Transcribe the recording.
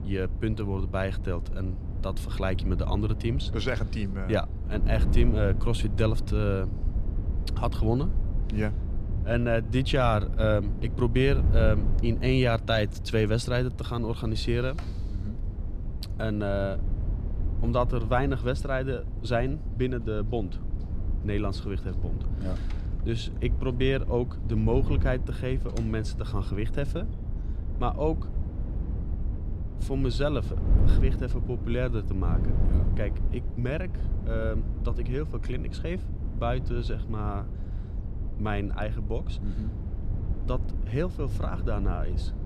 je punten worden bijgeteld en dat vergelijk je met de andere teams. Dat is echt een team. Uh... Ja, en echt team. Uh, CrossFit Delft uh, had gewonnen. Ja. Yeah. En uh, dit jaar, uh, ik probeer uh, in één jaar tijd twee wedstrijden te gaan organiseren. Mm-hmm. En. Uh, omdat er weinig wedstrijden zijn binnen de bond. Nederlands Gewichthefbond. Ja. Dus ik probeer ook de mogelijkheid te geven om mensen te gaan gewichtheffen. Maar ook voor mezelf gewichtheffen populairder te maken. Ja. Kijk, ik merk uh, dat ik heel veel clinics geef buiten, zeg maar, mijn eigen box. Mm-hmm. Dat heel veel vraag daarna is.